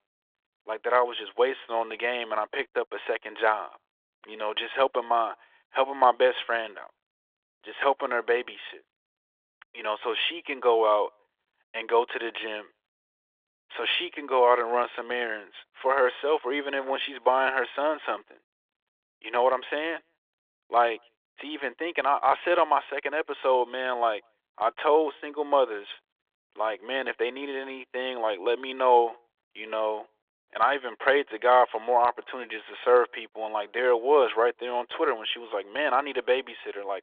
like that i was just wasting on the game and i picked up a second job you know just helping my helping my best friend out just helping her babysit you know so she can go out and go to the gym so she can go out and run some errands for herself or even when she's buying her son something you know what i'm saying like to even thinking, and I, I said on my second episode, man, like, I told single mothers, like, man, if they needed anything, like, let me know, you know. And I even prayed to God for more opportunities to serve people. And, like, there it was right there on Twitter when she was like, man, I need a babysitter.